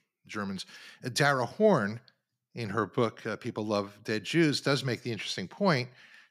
Germans. Dara Horn, in her book, uh, People Love Dead Jews, does make the interesting point